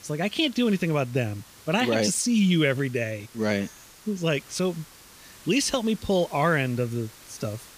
like i can't do anything about them but i right. have to see you every day right it was like so at least help me pull our end of the stuff